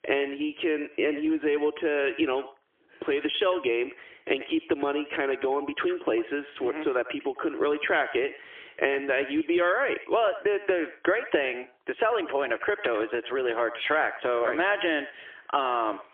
and he can and he was able to you know play the shell game and keep the money kind of going between places, mm-hmm. so that people couldn't really track it, and uh, you'd be all right. Well, the the great thing, the selling point of crypto is it's really hard to track. So right. imagine um,